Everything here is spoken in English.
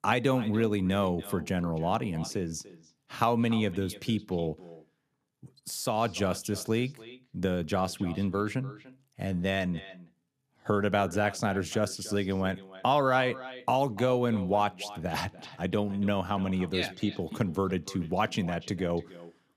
I don't really know for general audiences how many of those people saw Justice League, the Joss Whedon version, and then heard about Zack Snyder's Justice League and went, all right. I'll go and watch that. I don't know how many of those yeah. people converted to watching that to go,